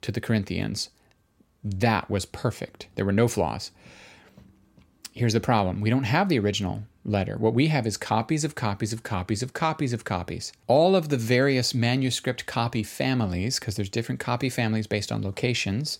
to the Corinthians, that was perfect, there were no flaws. Here's the problem. We don't have the original letter. What we have is copies of copies of copies of copies of copies. All of the various manuscript copy families, because there's different copy families based on locations,